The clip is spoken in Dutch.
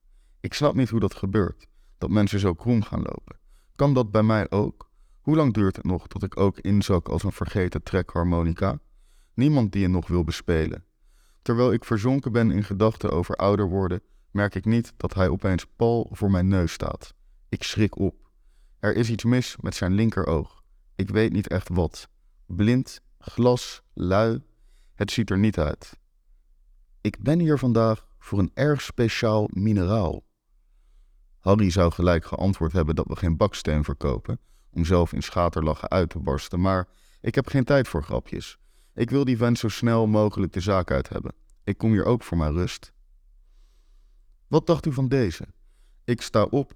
Ik snap niet hoe dat gebeurt, dat mensen zo krom gaan lopen. Kan dat bij mij ook? Hoe lang duurt het nog tot ik ook inzak als een vergeten trekharmonica? Niemand die het nog wil bespelen. Terwijl ik verzonken ben in gedachten over ouder worden, merk ik niet dat hij opeens pal voor mijn neus staat. Ik schrik op. Er is iets mis met zijn linkeroog. Ik weet niet echt wat. Blind, glas, lui. Het ziet er niet uit. Ik ben hier vandaag... Voor een erg speciaal mineraal. Harry zou gelijk geantwoord hebben dat we geen baksteen verkopen. om zelf in schaterlachen uit te barsten. maar ik heb geen tijd voor grapjes. Ik wil die vent zo snel mogelijk de zaak uit hebben. Ik kom hier ook voor mijn rust. Wat dacht u van deze? Ik sta op